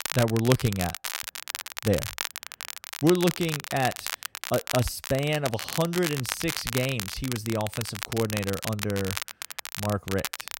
that we're looking at there. We're looking at a, a span of 106 games he was the offensive coordinator under Mark Richt,